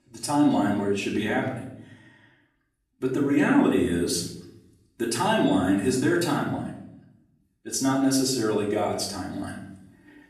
the timeline where it should be happening? But the reality is, the timeline is their timeline. It's not necessarily God's timeline.